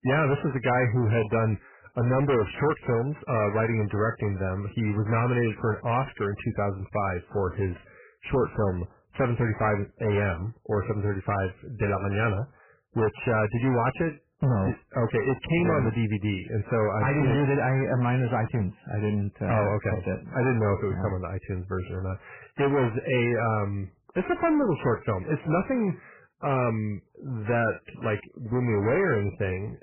Yeah, this is a guy who had done a number of short films, uh, writing and directing them. He was nominated for an Oscar in two thousand five for his short film Seven Thirty Five A.M. or Seven Thirty Five de la mañana. Which uh, did you watch it? No. Did, okay, it came on the DVD, and so I've I seen didn't know that I mine was iTunes. I didn't. Uh, oh, okay. Catch it. I didn't know if it would yeah. come on the iTunes version or not. It was a. Um, it's a fun little short film. It's nothing um, that like blew me away or anything,